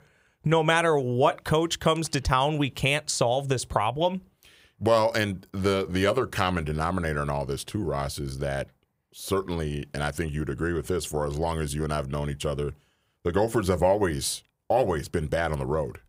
no matter what coach comes to town, we can't solve this problem? Well, and the the other common denominator in all this too, Ross, is that certainly, and I think you'd agree with this for as long as you and I've known each other, the Gophers have always always been bad on the road.